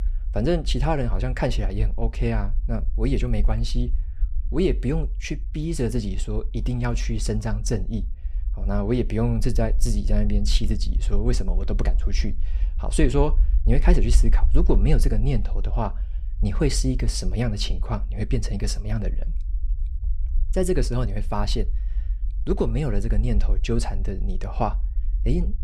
。反正其他人好像看起来也很 OK 啊，那我也就没关系。我也不用去逼着自己说一定要去伸张正义。好，那我也不用自己在自己在那边气自己，说为什么我都不敢出去。好，所以说你会开始去思考，如果没有这个念头的话，你会是一个什么样的情况？你会变成一个什么样的人？在这个时候，你会发现，如果没有了这个念头纠缠的你的话，诶